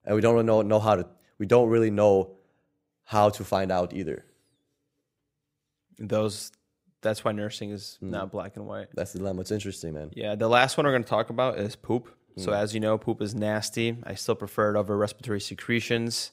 and we don't know really know how to we don't really know how to find out either those that's why nursing is mm. not black and white that's the dilemma. what's interesting man yeah the last one we're going to talk about is poop Mm. so as you know poop is nasty i still prefer it over respiratory secretions